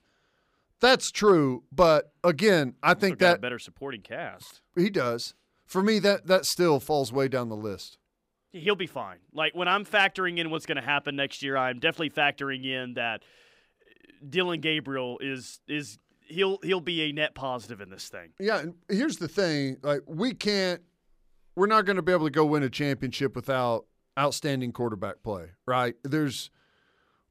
That's true, but again, I also think got that a better supporting cast. He does. For me, that that still falls way down the list. He'll be fine. Like when I'm factoring in what's going to happen next year, I'm definitely factoring in that Dylan Gabriel is is he'll he'll be a net positive in this thing. Yeah, and here's the thing, like we can't we're not going to be able to go win a championship without outstanding quarterback play, right? There's